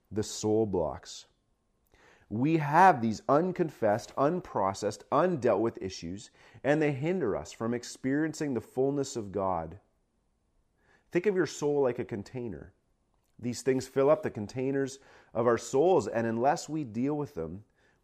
the soul blocks. We have these unconfessed, unprocessed, undealt with issues, and they hinder us from experiencing the fullness of God. Think of your soul like a container. These things fill up the containers of our souls, and unless we deal with them,